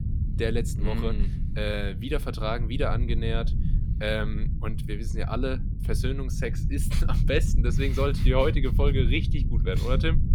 der letzten Woche mm. äh, wieder vertragen, wieder angenähert. Ähm, und wir wissen ja alle, Versöhnungssex ist am besten. Deswegen sollte die heutige Folge richtig gut werden, oder Tim?